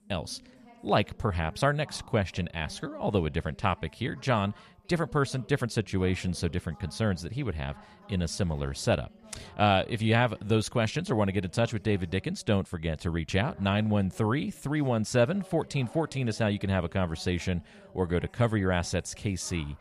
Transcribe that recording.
else. Like perhaps our next question asker, although a different topic here, John, different person, different situations, so different concerns that he would have in a similar setup. Uh, if you have those questions or want to get in touch with David Dickens, don't forget to reach out. 913 317 1414 is how you can have a conversation or go to